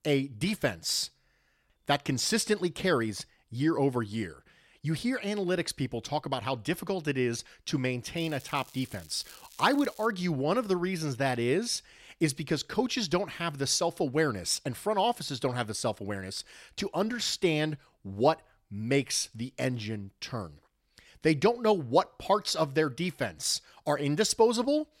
a defense that consistently carries year over year. You hear analytics people talk about how difficult it is to maintain a top defense. I would argue one of the reasons that is, is because coaches don't have the self awareness and front offices don't have the self awareness to understand what makes the engine turn. They don't know what parts of their defense are indisposable